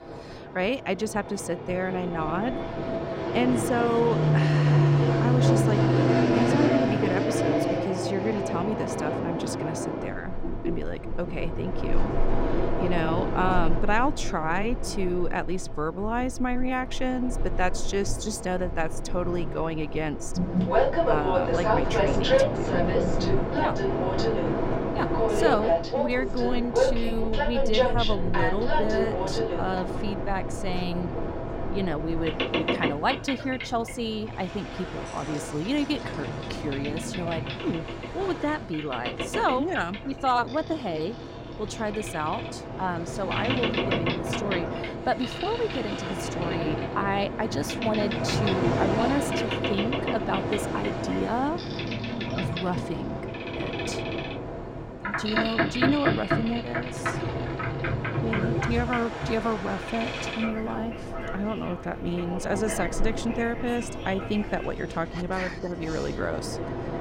Right? I just have to sit there and I nod. And so I was just like these aren't going to be good episodes because you're going to tell me this stuff and I'm just going to sit there and be like okay thank you you know um, but i'll try to at least verbalize my reactions but that's just just know that that's totally going against uh like my training to do yeah yeah so we're going to we did have a little bit of feedback saying you know we would we'd kind of like to hear chelsea i think people obviously you know you get curious you're like hmm what would that be like so yeah. we thought what the hey we'll try this out um, so i will be giving the story but before we get into the story i i just wanted to i want us to think about this idea of roughing it do you know do you know what roughing it is bailey mm-hmm. do you ever do you ever rough it in your life i don't know what that means as a sex addiction therapist i think that what you're talking about is going to be really gross